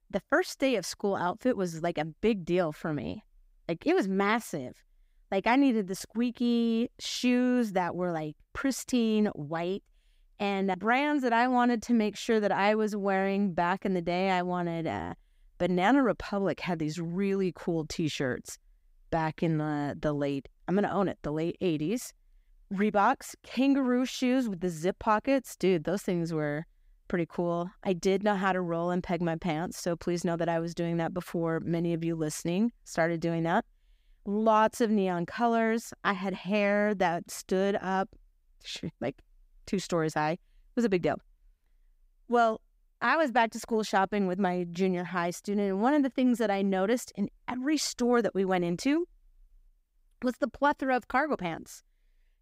the first day of school outfit was like a big deal for me. Like it was massive. Like I needed the squeaky shoes that were like pristine white. And brands that I wanted to make sure that I was wearing back in the day, I wanted uh, Banana Republic had these really cool t shirts. Back in the the late, I'm gonna own it. The late '80s, Reeboks kangaroo shoes with the zip pockets. Dude, those things were pretty cool. I did know how to roll and peg my pants, so please know that I was doing that before many of you listening started doing that. Lots of neon colors. I had hair that stood up like two stories high. It was a big deal. Well. I was back to school shopping with my junior high student. And one of the things that I noticed in every store that we went into was the plethora of cargo pants.